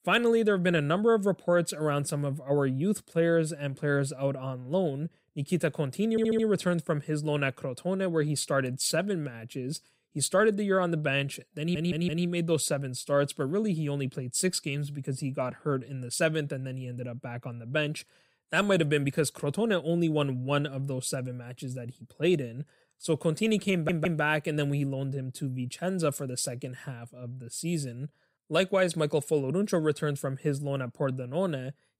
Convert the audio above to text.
Finally, there have been a number of reports around some of our youth players and players out on loan. Nikita Kontini returned from his loan at Crotone, where he started seven matches. He started the year on the bench, then he made those seven starts, but really he only played six games because he got hurt in the seventh and then he ended up back on the bench. That might have been because Crotone only won one of those seven matches that he played in. So Contini came back and then we loaned him to Vicenza for the second half of the season. Likewise, Michael Foloruncio returned from his loan at Pordenone.